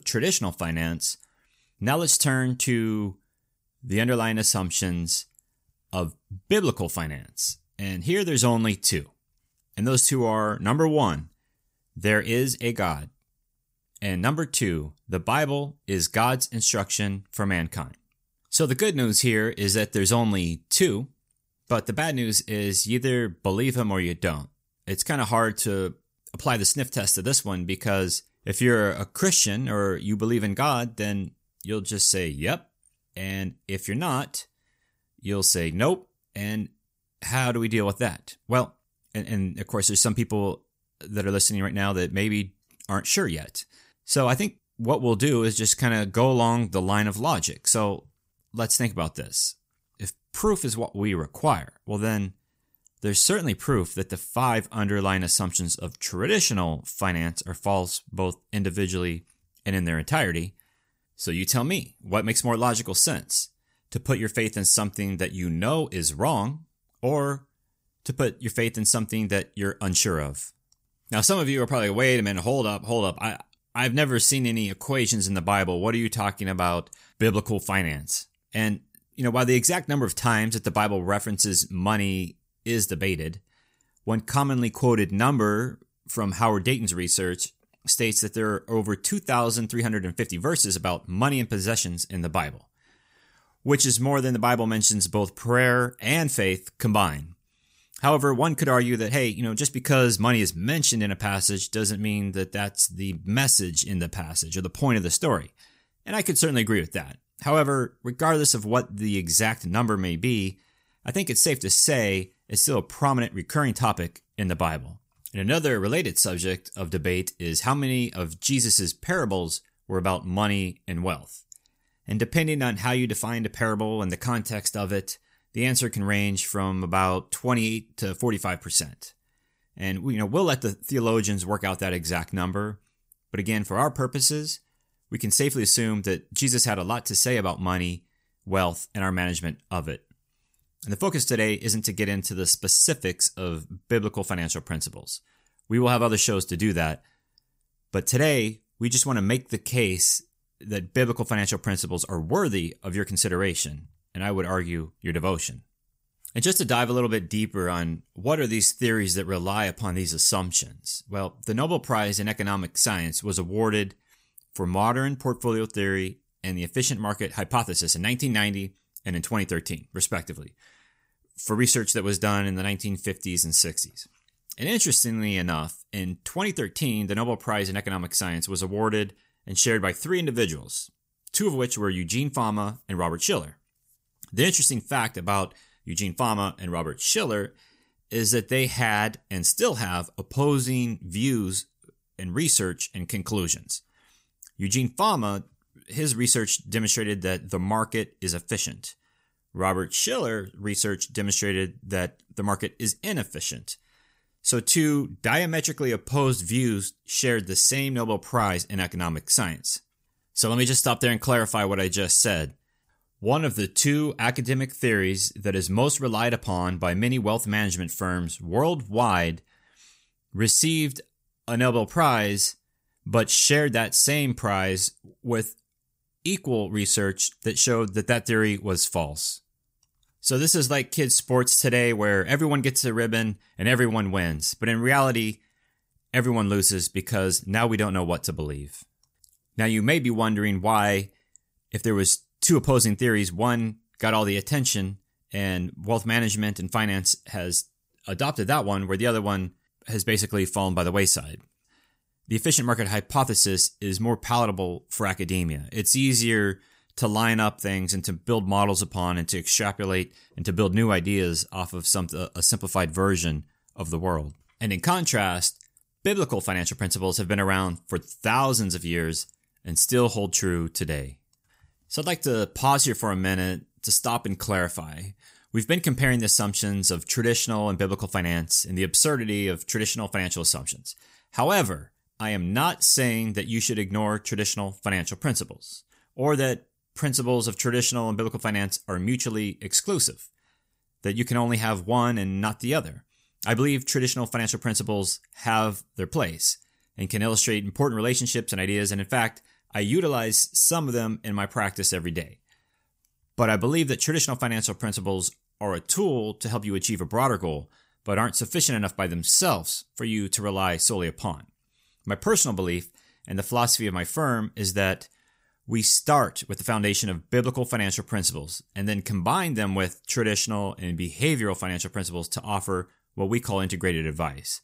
traditional finance. Now let's turn to the underlying assumptions of biblical finance. And here there's only two. And those two are number 1 there is a god and number 2 the bible is god's instruction for mankind. So the good news here is that there's only two but the bad news is you either believe them or you don't. It's kind of hard to apply the sniff test to this one because if you're a Christian or you believe in god then you'll just say yep and if you're not you'll say nope and how do we deal with that? Well and of course, there's some people that are listening right now that maybe aren't sure yet. So I think what we'll do is just kind of go along the line of logic. So let's think about this. If proof is what we require, well, then there's certainly proof that the five underlying assumptions of traditional finance are false, both individually and in their entirety. So you tell me what makes more logical sense to put your faith in something that you know is wrong or to put your faith in something that you're unsure of. Now some of you are probably like, wait a minute, hold up, hold up, I, I've never seen any equations in the Bible. What are you talking about biblical finance? And you know, while the exact number of times that the Bible references money is debated, one commonly quoted number from Howard Dayton's research states that there are over two thousand three hundred and fifty verses about money and possessions in the Bible, which is more than the Bible mentions both prayer and faith combined. However, one could argue that, hey, you know, just because money is mentioned in a passage doesn't mean that that's the message in the passage or the point of the story. And I could certainly agree with that. However, regardless of what the exact number may be, I think it's safe to say it's still a prominent recurring topic in the Bible. And another related subject of debate is how many of Jesus' parables were about money and wealth. And depending on how you define a parable and the context of it, the answer can range from about 28 to 45%. And we, you know, we'll let the theologians work out that exact number, but again, for our purposes, we can safely assume that Jesus had a lot to say about money, wealth, and our management of it. And the focus today isn't to get into the specifics of biblical financial principles. We will have other shows to do that. But today, we just want to make the case that biblical financial principles are worthy of your consideration. And I would argue your devotion. And just to dive a little bit deeper on what are these theories that rely upon these assumptions, well, the Nobel Prize in Economic Science was awarded for modern portfolio theory and the efficient market hypothesis in 1990 and in 2013, respectively, for research that was done in the 1950s and 60s. And interestingly enough, in 2013, the Nobel Prize in Economic Science was awarded and shared by three individuals, two of which were Eugene Fama and Robert Schiller. The interesting fact about Eugene Fama and Robert Schiller is that they had and still have opposing views and research and conclusions. Eugene Fama, his research demonstrated that the market is efficient. Robert Schiller research demonstrated that the market is inefficient. So two diametrically opposed views shared the same Nobel Prize in economic science. So let me just stop there and clarify what I just said. One of the two academic theories that is most relied upon by many wealth management firms worldwide received a Nobel Prize, but shared that same prize with equal research that showed that that theory was false. So this is like kids' sports today where everyone gets a ribbon and everyone wins, but in reality, everyone loses because now we don't know what to believe. Now you may be wondering why, if there was Two opposing theories. One got all the attention and wealth management and finance has adopted that one where the other one has basically fallen by the wayside. The efficient market hypothesis is more palatable for academia. It's easier to line up things and to build models upon and to extrapolate and to build new ideas off of some, a simplified version of the world. And in contrast, biblical financial principles have been around for thousands of years and still hold true today. So I'd like to pause here for a minute to stop and clarify. We've been comparing the assumptions of traditional and biblical finance and the absurdity of traditional financial assumptions. However, I am not saying that you should ignore traditional financial principles or that principles of traditional and biblical finance are mutually exclusive, that you can only have one and not the other. I believe traditional financial principles have their place and can illustrate important relationships and ideas. And in fact, I utilize some of them in my practice every day. But I believe that traditional financial principles are a tool to help you achieve a broader goal, but aren't sufficient enough by themselves for you to rely solely upon. My personal belief and the philosophy of my firm is that we start with the foundation of biblical financial principles and then combine them with traditional and behavioral financial principles to offer what we call integrated advice.